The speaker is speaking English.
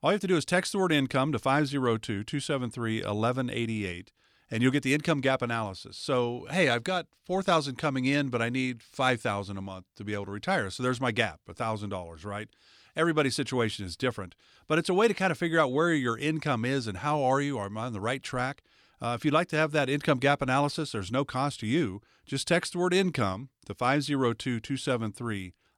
all you have to do is text the word income to 502-273-1188 and you'll get the income gap analysis. So, hey, I've got four thousand coming in, but I need five thousand a month to be able to retire. So there's my gap, thousand dollars, right? Everybody's situation is different, but it's a way to kind of figure out where your income is and how are you? Am I on the right track? Uh, if you'd like to have that income gap analysis, there's no cost to you. Just text the word income to five zero two two seven